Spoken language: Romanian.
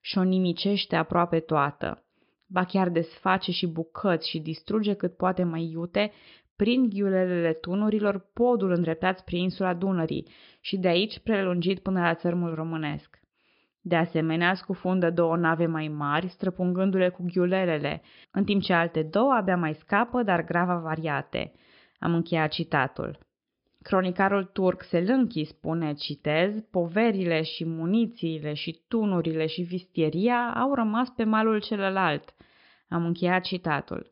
și o nimicește aproape toată, ba chiar desface și bucăți și distruge cât poate mai iute prin ghiulelele tunurilor podul îndreptați prin insula Dunării și de aici prelungit până la țărmul românesc. De asemenea, scufundă două nave mai mari, străpungându-le cu ghiulelele, în timp ce alte două abia mai scapă, dar grava variate. Am încheiat citatul. Cronicarul turc Selânchi spune, citez, poverile și munițiile și tunurile și vistieria au rămas pe malul celălalt. Am încheiat citatul.